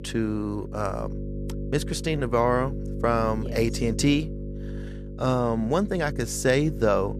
to Miss um, Christine Navarro from AT and T. One thing I could say though